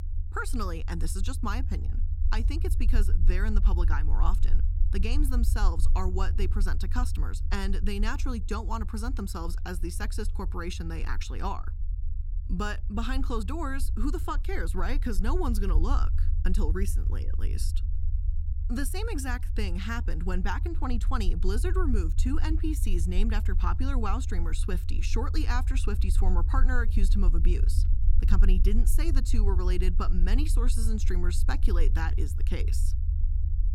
Personally, and this is just my opinion, I think it's because they're in the public eye more often. The games themselves are what they present to customers, and they naturally don't want to present themselves as the sexist corporation they actually are. But behind closed doors, who the fuck cares, right? Because no one's gonna look. Until recently, at least. The same exact thing happened when, back in 2020, Blizzard removed two NPCs named after popular WoW streamer Swifty shortly after Swifty's former partner accused him of abuse. The company didn't say the two were related, but many sources and streamers speculate that is the case.